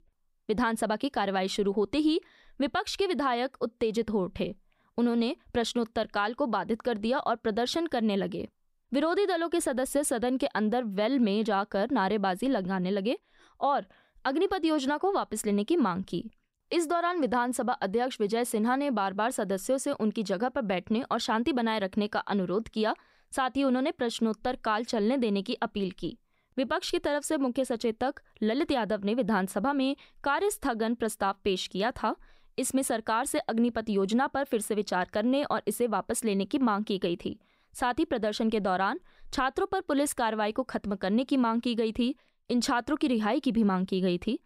विधानसभा की कार्यवाही शुरू होते ही विपक्ष के विधायक उत्तेजित हो उठे उन्होंने प्रश्नोत्तर काल को बाधित कर दिया और प्रदर्शन करने लगे विरोधी दलों के सदस्य सदन के अंदर वेल में जाकर नारेबाजी लगाने लगे और अग्निपथ योजना को वापस लेने की मांग की इस दौरान विधानसभा अध्यक्ष विजय सिन्हा ने बार बार सदस्यों से उनकी जगह पर बैठने और शांति बनाए रखने का अनुरोध किया साथ ही उन्होंने प्रश्नोत्तर काल चलने देने की अपील की विपक्ष की तरफ से मुख्य सचेतक ललित यादव ने विधानसभा में कार्य स्थगन प्रस्ताव पेश किया था इसमें सरकार से अग्निपथ योजना पर फिर से विचार करने और इसे वापस लेने की मांग की गई थी साथ ही प्रदर्शन के दौरान छात्रों पर पुलिस कार्रवाई को खत्म करने की मांग की गई थी इन छात्रों की रिहाई की भी मांग की गई थी